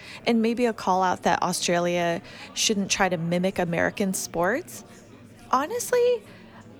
and maybe a call out that Australia shouldn't try to mimic American sports. Honestly,